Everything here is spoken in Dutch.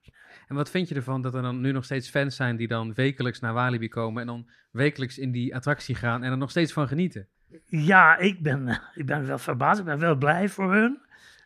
En wat vind je ervan dat er dan nu nog steeds fans zijn die dan wekelijks naar Walibi komen en dan wekelijks in die attractie gaan en er nog steeds van genieten? Ja, ik ben, ik ben wel verbaasd, ik ben wel blij voor hun.